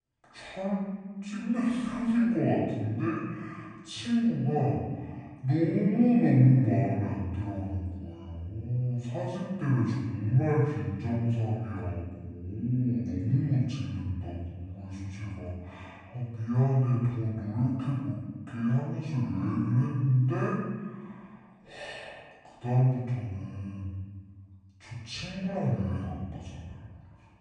철... 찍는 편인 것 같은데 친구가 너무 너무 마음에 안 들어하는 거예요. 사진 때문에 정말 빈정상해하고 너무 못 찍는다고 해서 제가 아 미안해 더 노력해 볼게 하면서 여행을 했는데 와그 다음부터는 저 친구랑 여행 안 가잖아요. 그래서